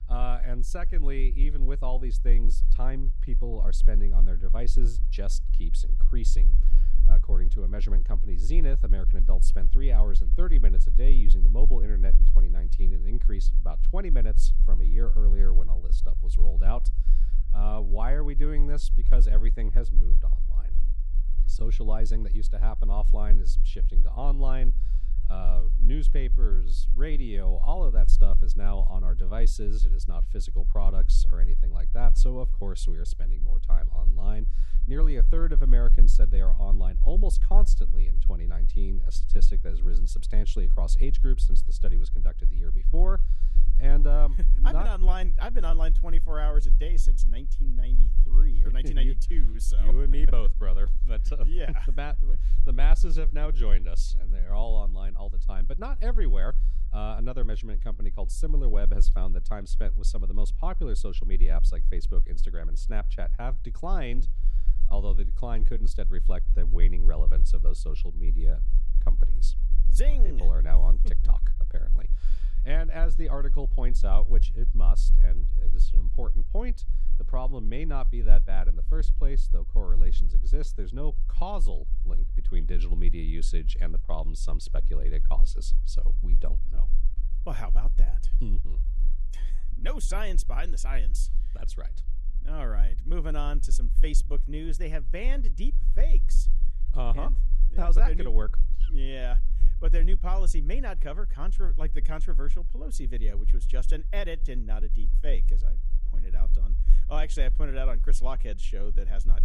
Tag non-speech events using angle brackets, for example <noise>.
uh, and secondly, even with all these things, time people are spending on their devices just keeps increasing. According to a measurement company, Zenith, American adults spent three hours and 30 minutes a day using the mobile internet in 2019, an increase of about 20 minutes from a year earlier when all this stuff was rolled out. Uh, why are we doing this? Because everything has moved online. Socializing that used to happen offline is shifting to online. Uh, newspapers, radio, all of that stuff is now on our devices. It is not physical products or anything like that. So, of course, we are spending more time online. Nearly a third of Americans said they are online almost constantly in 2019, a statistic that has risen substantially across age groups since the study was conducted the year before. And um, <laughs> I've not- been online. I've been online 24 hours a day since 1993 or 1992. <laughs> you, so <laughs> you and me both, brother. But uh, <laughs> yeah, the, ma- the masses have now joined us, and they are all online all the time. But not everywhere. Uh, another measurement company called similar web has found that time spent with some of the most popular social media apps like Facebook, Instagram, and Snapchat have declined. Although the decline could instead reflect the waning relevance of those social media companies. Zing. People are now on TikTok, <laughs> apparently. And as the article points out, which it must, and it's an important point. The problem may not be that bad in the first place, though correlations exist. There's no causal link between digital media usage and the problems some speculate it causes. So we don't know. Well, how about that? Mm-hmm. <laughs> no science behind the science. That's right. All right. Moving on to some Facebook news. They have banned deep fakes. Uh-huh. And- How's, How's that, that going to new- work? Yeah. But their new policy may not cover contra- like the controversial Pelosi video, which was just an edit and not a deep fake, as I pointed out on. Oh, actually, I pointed out on Chris Lockhead's show that has not